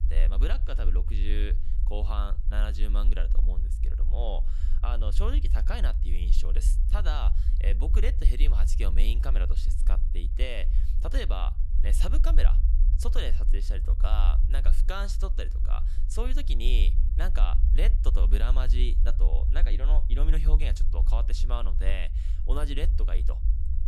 て、ま、ブラックは多分60後半、70万ぐらいだと思うんですけれども、あの、正直高いなっていう印象です。ただ、え、僕、レッドヘリウム 8K をメインカメラとして使っていて、例えば、ね、サブカメラ。外で撮影したりとか、なんか俯瞰して撮ったりとか、そういう時に、なんか、レッドとブラマジだと、なんか色の、色味の表現がちょっと変わってしまうので、同じレッドがいいと。